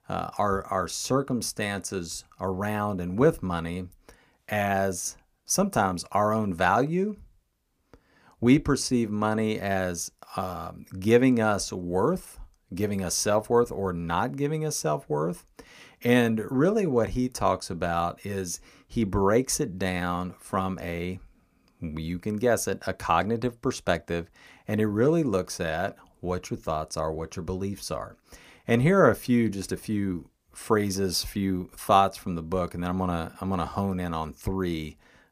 our, our circumstances around and with money as sometimes our own value. We perceive money as uh, giving us worth, giving us self worth, or not giving us self worth. And really, what he talks about is he breaks it down from a you can guess it a cognitive perspective and it really looks at what your thoughts are what your beliefs are and here are a few just a few phrases few thoughts from the book and then i'm gonna i'm gonna hone in on three